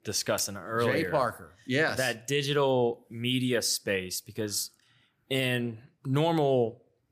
discussing earlier. Jay Parker, yeah, that digital media space because in normal